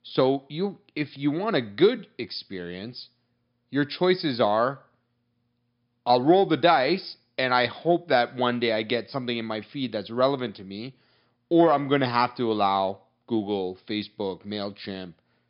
so you if you want a good experience your choices are I'll roll the dice and I hope that one day I get something in my feed that's relevant to me or I'm going to have to allow Google Facebook Mailchimp